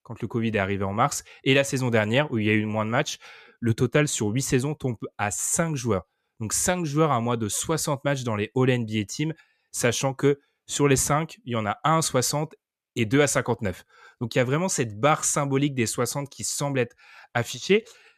quand le Covid est arrivé en mars, et la saison dernière où il y a eu moins de matchs, le total sur 8 saisons tombe à 5 joueurs. Donc 5 joueurs à moins de 60 matchs dans les All-NBA teams, sachant que sur les 5, il y en a un à 60 et 2 à 59 donc il y a vraiment cette barre symbolique des 60 qui semble être affichée